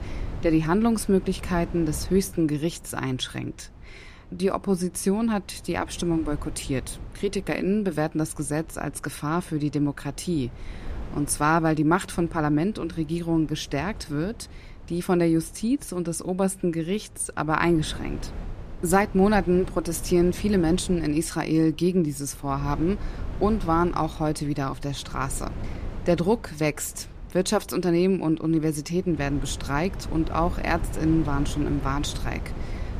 der die Handlungsmöglichkeiten des höchsten Gerichts einschränkt. Die Opposition hat die Abstimmung boykottiert. Kritikerinnen bewerten das Gesetz als Gefahr für die Demokratie. Und zwar, weil die Macht von Parlament und Regierung gestärkt wird, die von der Justiz und des obersten Gerichts aber eingeschränkt. Seit Monaten protestieren viele Menschen in Israel gegen dieses Vorhaben und waren auch heute wieder auf der Straße. Der Druck wächst. Wirtschaftsunternehmen und Universitäten werden bestreikt und auch Ärztinnen waren schon im Warnstreik.